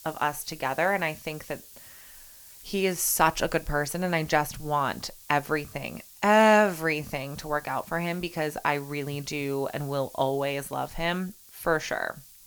of us together. And I think that. He is such a good person, and I just want everything, everything to work out for him because I really do and will always love him for sure.